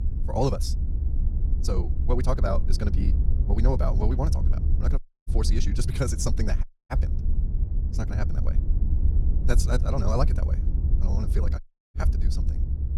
for all of us. So what we talk about is going to be what we know about and what we want to talk about. We're not going to force the issue just because it's something that happened. It's not going to happen that way. That's I, I don't know. I like it that way. I don't want to feel like I have to do something.